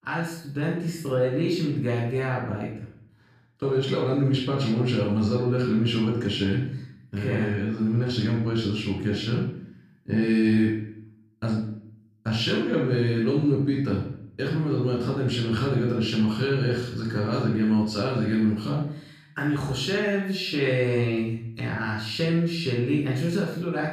על סטודנט ישראלי שמתגעגע הביתה. טוב, יש להולנדי משפט שאומרים שהמזל הולך למי שעובד קשה. כן. אז אני מניח שגם פה יש איזשהו קשר. אז השם אגב לא נווה איך באמת, את אומרת, התחלת עם שם אחד, הגעת לשם אחר, איך זה קרה, זה הגיע מההוצאה, זה הגיע ממך? אני חושב שהשם שלי, אני חושב שזה אפילו לא